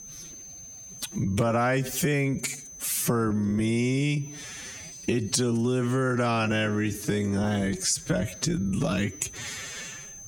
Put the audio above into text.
but I think for me it delivered on everything I expected, like,